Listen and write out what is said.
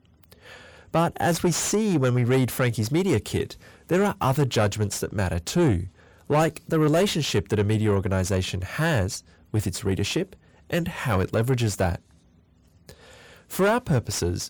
But as we see when we read Frankie's Media Kit, there are other judgments that matter too, like the relationship that a media organisation has with its readership and how it leverages that. For our purposes,